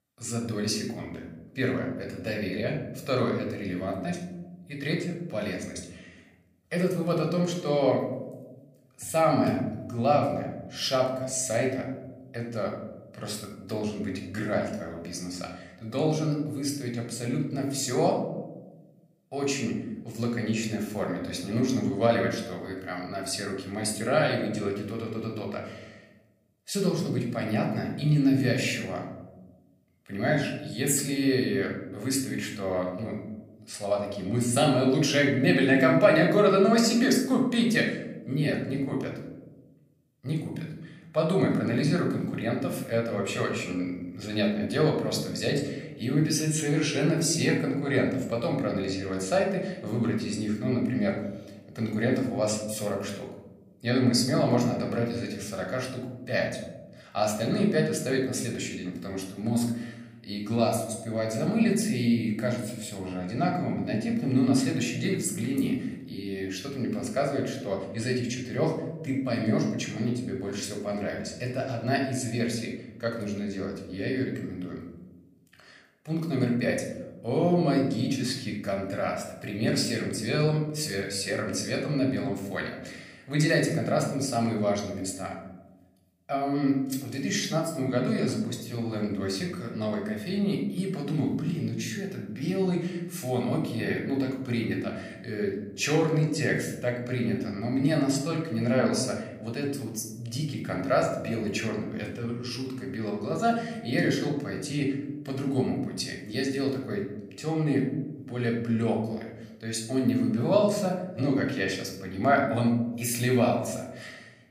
за доли секунды. Первое — это доверие. Второе — это релевантность. И третье — полезность. Этот вывод о том, что... Самая главная шапка сайта это просто должен быть граль твоего бизнеса. Ты должен выставить абсолютно все очень в лаконичной форме. То есть не нужно вываливать, что вы прям на все руки мастера, и вы делаете то-то, то-то, то-то. Все должно быть понятно и ненавязчиво. Понимаешь, если выставить, что ну, слова такие, мы самая лучшая мебельная компания города Новосибирск, купите! Нет, не купят. Не купят. Подумай, проанализируй конкурентов. Это вообще очень занятное дело. Просто взять и выписать совершенно всех конкурентов. Потом проанализировать сайты, выбрать из них. Ну, например, конкурентов у вас 40 штук. Я думаю, смело можно отобрать из этих 40 штук 5. А остальные 5 оставить на следующий день, потому что мозг... И глаз успевает замылиться, и кажется все уже одинаковым, однотипным, но на следующий день взгляни, и что-то мне подсказывает, что из этих четырех ты поймешь, почему они тебе больше всего понравились. Это одна из версий, как нужно делать. Я ее рекомендую. Пункт номер пять. О, магический контраст. Пример серым цветом, серым цветом на белом фоне. Выделяйте контрастом самые важные места. Um, в 2016 году я запустил лендосик новой кофейни и подумал: блин, ну что это белый фон, окей, ну так принято. Э, Черный текст, так принято. Но мне настолько не нравился вот этот вот дикий контраст белый-черный. Это жутко бело в глаза, и я решил пойти по другому пути. Я сделал такой темный, более блеклый. То есть он не выбивался, но, ну, как я сейчас понимаю, он и сливался.